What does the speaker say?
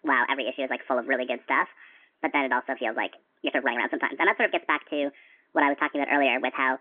wow, every issue is like full of really good stuff, but then it also feels like. You're sort of running around sometimes. And that sort of gets back to what I was talking about earlier with how